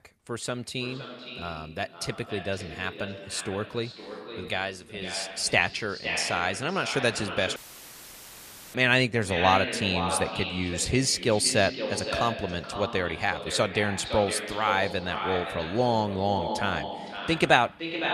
for some team. Um, that typically doesn't happen historically with guys of his stature and size, and I'm not sure that's his best man, I think there's a lot of teams that could use his skill set as a complement to what they already have. We saw Darren Sproles thrive in that role for a long, long time. Think